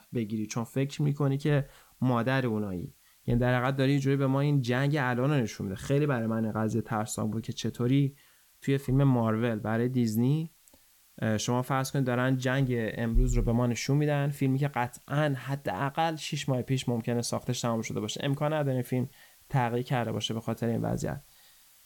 بگیری چون فکر میکنی که مادر اونایی یعنی در داری جوری به ما این جنگ الان نشون میده خیلی برای من قضیه ترسان بود که چطوری توی فیلم مارول برای دیزنی شما فرض کنید دارن جنگ امروز رو به ما نشون میدن فیلمی که قطعا حداقل 6 ماه پیش ممکنه ساختش تمام شده باشه امکان نداره این فیلم تغییر کرده باشه به خاطر این وضعیت